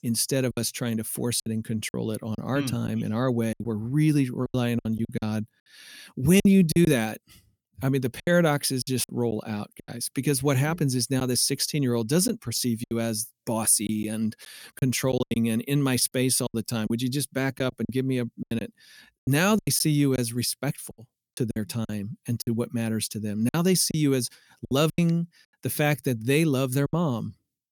instead of us trying to force it and control it on our mm-hmm. time and our way. We're really relying on you, God. When you do that, I mean, the paradoxes just roll out, guys, because what happens is now this 16 year old doesn't perceive you as bossy and controlling and in my space all the time. Would you just back up and give me a minute? Now they see you as respectful. To their time and to what matters to them. Now they see you as loving the fact that they love their mom.